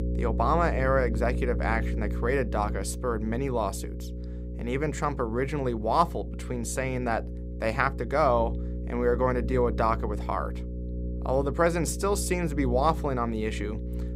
The Obama era executive action that created DACA spurred many lawsuits. And even Trump originally waffled between saying that they have to go and we are going to deal with DACA with heart. Although the president still seems to be waffling on the issue,